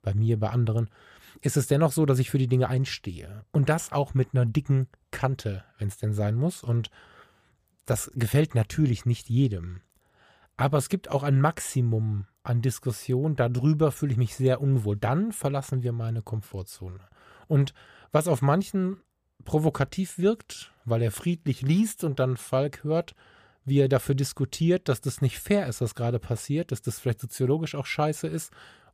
bei mir bei anderen, ist es dennoch so, dass ich für die dinge einstehe und das auch mit einer dicken kante, wenn es denn sein muss und das gefällt natürlich nicht jedem. Aber es gibt auch ein Maximum an Diskussion. Darüber fühle ich mich sehr unwohl. Dann verlassen wir meine Komfortzone. Und was auf manchen provokativ wirkt, weil er friedlich liest und dann Falk hört, wie er dafür diskutiert, dass das nicht fair ist, was gerade passiert, dass das vielleicht soziologisch auch scheiße ist,